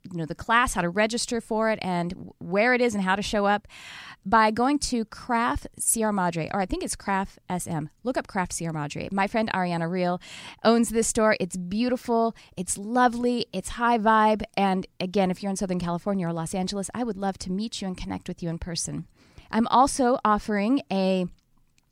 you know the class how to register for it and where it is and how to show up by going to craft sierra madre or i think it's craft sm look up craft sierra madre my friend ariana real owns this store it's beautiful it's lovely it's high vibe and again if you're in southern california or los angeles i would love to meet you and connect with you in person i'm also offering a